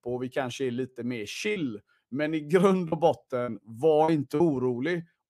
och vi kanske är lite mer chill, men i grund och botten, var inte orolig.